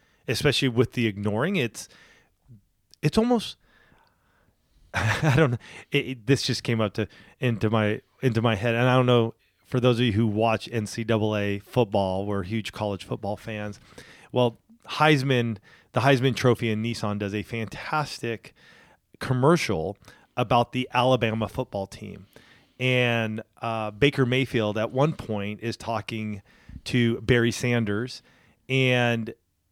especially with the ignoring. It's, it's almost, I don't know. It, it, this just came up to into my into my head, and I don't know. For those of you who watch NCAA football, we're huge college football fans. Well, Heisman, the Heisman Trophy in Nissan does a fantastic commercial about the Alabama football team. And uh, Baker Mayfield at one point is talking to Barry Sanders, and